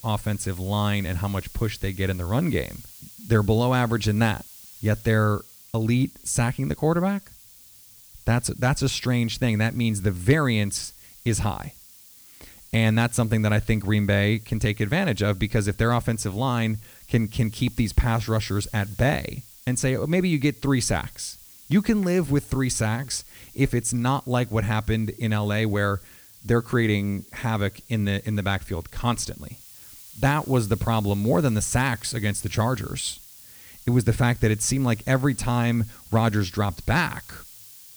offensive line and how much push they get in the run game. They're below average in that, yet they're elite sacking the quarterback? That's, that's a strange thing. That means the variance is high. And that's something that I think Green Bay can take advantage of because if their offensive line can, can keep these pass rushers at bay... And say, oh, maybe you get three sacks. You can live with three sacks if it's not like what happened in LA where they're creating havoc in the in the backfield constantly. That was the problem more than the sacks against the Chargers. It was the fact that it seemed like every time Rodgers dropped back,